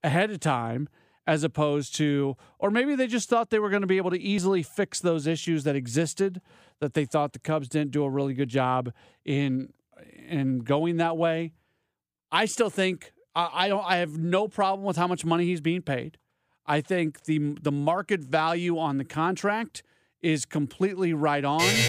ahead of time as opposed to or maybe they just thought they were going to be able to easily fix those issues that existed that they thought the cubs didn't do a really good job in in going that way i still think i, I don't i have no problem with how much money he's being paid I think the the market value on the contract is completely right on.